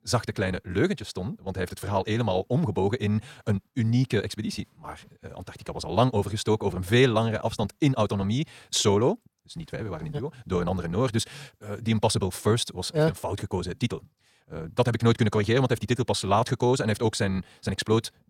zachte kleine leugentjes stond, want hij heeft het verhaal helemaal omgebogen in een unieke expeditie. Maar uh, Antarctica was al lang overgestoken over een veel langere afstand in autonomie, solo, dus niet wij, we waren in duo, ja. door een andere noord. Dus uh, The Impossible First was ja. echt een fout gekozen titel. Uh, dat heb ik nooit kunnen corrigeren, want hij heeft die titel pas laat gekozen en hij heeft ook zijn, zijn exploot